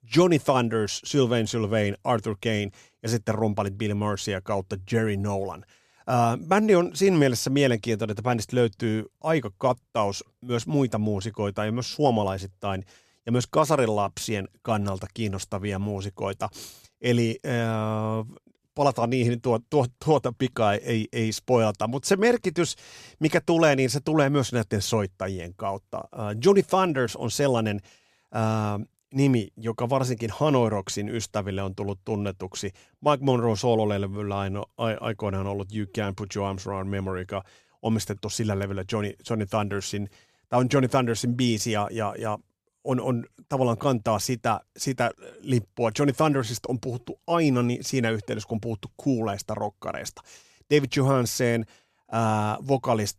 Johnny Thunders, Sylvain Sylvain, Arthur Kane ja sitten rumpalit Bill Marcia kautta Jerry Nolan. Ää, bändi on siinä mielessä mielenkiintoinen, että bändistä löytyy aika kattaus myös muita muusikoita, ja myös suomalaisittain, ja myös kasarilapsien kannalta kiinnostavia muusikoita. Eli ää, palataan niihin, niin tuo, tuo, tuota pikaa ei, ei spoilata. Mutta se merkitys, mikä tulee, niin se tulee myös näiden soittajien kautta. Ää, Johnny Thunders on sellainen... Ää, nimi, joka varsinkin Hanoiroksin ystäville on tullut tunnetuksi. Mike Monroe Solo-levyllä aikoinaan ollut You Can Put Your Arms Around Memory, omistettu sillä levyllä Johnny, Johnny, Thundersin, tämä on Johnny Thundersin biisi, ja, ja, ja on, on, tavallaan kantaa sitä, sitä, lippua. Johnny Thundersista on puhuttu aina niin siinä yhteydessä, kun on puhuttu kuuleista rokkareista. David Johansen äh,